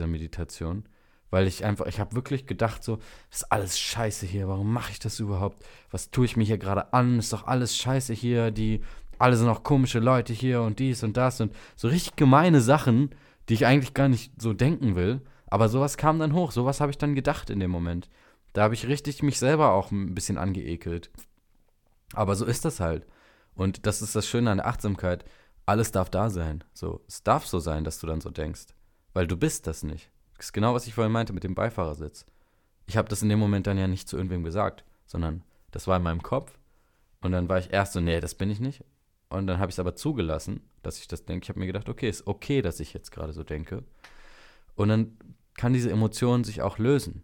Meditation, weil ich einfach, ich habe wirklich gedacht, so, ist alles scheiße hier, warum mache ich das überhaupt? Was tue ich mir hier gerade an? Ist doch alles scheiße hier, die, alle sind auch komische Leute hier und dies und das und so richtig gemeine Sachen, die ich eigentlich gar nicht so denken will, aber sowas kam dann hoch, sowas habe ich dann gedacht in dem Moment. Da habe ich richtig mich selber auch ein bisschen angeekelt. Aber so ist das halt. Und das ist das Schöne an der Achtsamkeit. Alles darf da sein, so es darf so sein, dass du dann so denkst, weil du bist das nicht. Das ist genau was ich vorhin meinte mit dem Beifahrersitz. Ich habe das in dem Moment dann ja nicht zu irgendwem gesagt, sondern das war in meinem Kopf und dann war ich erst so, nee, das bin ich nicht. Und dann habe ich es aber zugelassen, dass ich das denke. Ich habe mir gedacht, okay, ist okay, dass ich jetzt gerade so denke. Und dann kann diese Emotion sich auch lösen,